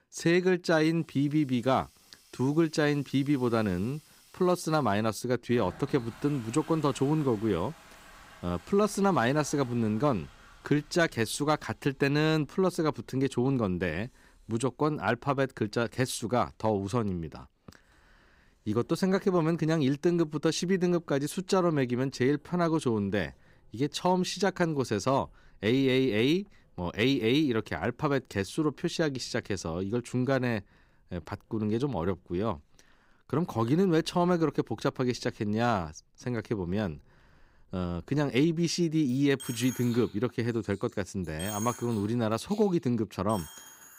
세 글자인 BBB가 두 글자인 BB보다는 플러스나 마이너스가 뒤에 어떻게 붙든 무조건 더 좋은 거고요. 어, 플러스나 마이너스가 붙는 건 글자 개수가 같을 때는 플러스가 붙은 게 좋은 건데, 무조건 알파벳 글자 개수가 더 우선입니다. 이것도 생각해 보면 그냥 1등급부터 12등급까지 숫자로 매기면 제일 편하고 좋은데, 이게 처음 시작한 곳에서 A A A 뭐 A A 이렇게 알파벳 개수로 표시하기 시작해서 이걸 중간에 바꾸는 게좀 어렵고요. 그럼 거기는 왜 처음에 그렇게 복잡하게 시작했냐 생각해 보면 그냥 A B C D E F G 등급 이렇게 해도 될것 같은데 아마 그건 우리나라 소고기 등급처럼